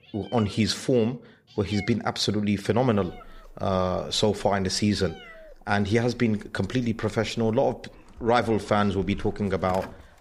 on his form where he's been absolutely phenomenal uh, so far in the season. And he has been completely professional. A lot of rival fans will be talking about,